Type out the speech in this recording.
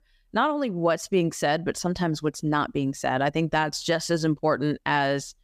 not only what's being said, but sometimes what's not being said. I think that's just as important as